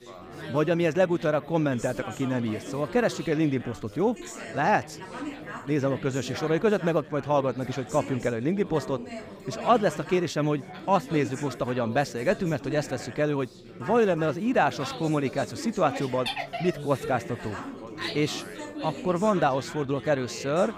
vagy amihez legutoljára kommenteltek, aki nem írt. Szóval keressük egy LinkedIn posztot, jó? Lehet? Nézem a közösség sorai között, meg majd hallgatnak is, hogy kapjunk el egy LinkedIn posztot, és az lesz a kérésem, hogy azt nézzük most, ahogyan beszélgetünk, mert hogy ezt veszük elő, hogy vajon ebben az írásos kommunikáció szituációban mit kockáztatunk. És akkor Vandához fordulok először,